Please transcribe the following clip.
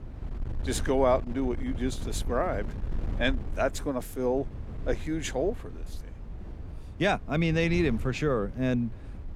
Just go out and do what you just described, and that's going to fill a huge hole for this team. Yeah, I mean, they need him for sure. And